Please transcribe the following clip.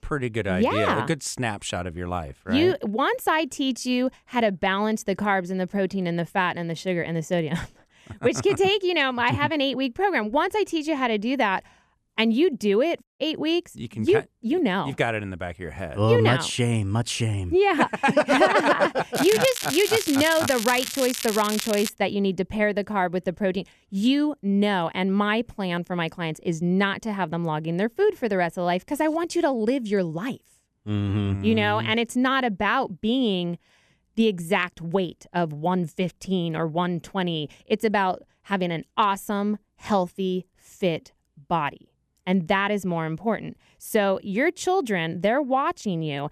pretty good idea, yeah. a good snapshot of your life. Right. You, once I teach you how to balance the carbs and the protein and the fat and the sugar and the sodium, which could take you know, I have an eight week program. Once I teach you how to do that. And you do it for eight weeks. You can. You, cut, you know. You've got it in the back of your head. Oh, you much know. shame. Much shame. Yeah. you just. You just know the right choice, the wrong choice that you need to pair the carb with the protein. You know. And my plan for my clients is not to have them logging their food for the rest of the life because I want you to live your life. Mm-hmm. You know. And it's not about being the exact weight of one fifteen or one twenty. It's about having an awesome, healthy, fit body. And that is more important. So, your children, they're watching you.